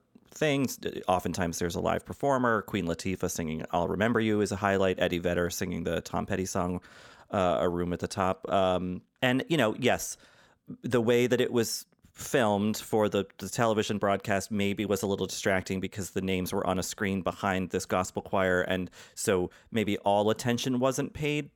thing. Oftentimes there's a live performer, Queen Latifah singing "I'll Remember You" is a highlight. Eddie Vedder singing the Tom Petty song uh, "A Room at the Top." Um, and you know, yes, the way that it was. Filmed for the, the television broadcast, maybe was a little distracting because the names were on a screen behind this gospel choir, and so maybe all attention wasn't paid